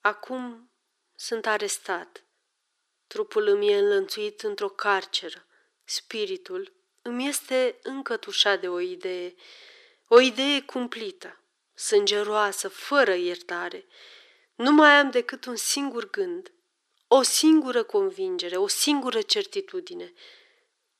Acum sunt arestat. Trupul îmi e înlănțuit într-o carceră. Spiritul îmi este încătușat de o idee o idee cumplită, sângeroasă, fără iertare. Nu mai am decât un singur gând, o singură convingere, o singură certitudine.